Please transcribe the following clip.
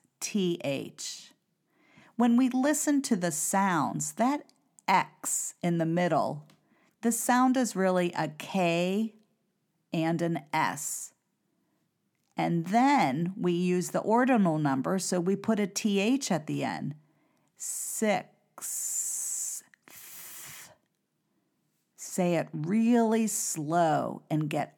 when we listen to the sounds that x in the middle the sound is really a k and an s and then we use the ordinal number so we put a th at the end six Say it really slow and get